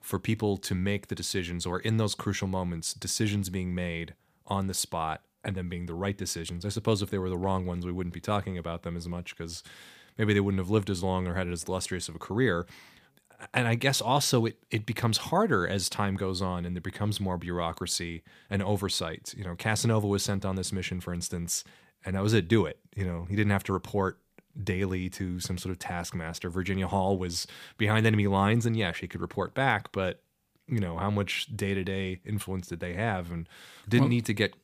for people to make the decisions, or in those crucial moments, decisions being made on the spot and then being the right decisions. I suppose if they were the wrong ones, we wouldn't be talking about them as much because maybe they wouldn't have lived as long or had it as illustrious of a career. And I guess also it it becomes harder as time goes on, and there becomes more bureaucracy and oversight. You know, Casanova was sent on this mission, for instance, and that was a do it. You know, he didn't have to report. Daily to some sort of taskmaster. Virginia Hall was behind enemy lines, and yeah, she could report back. But you know, how much day to day influence did they have, and didn't well, need to get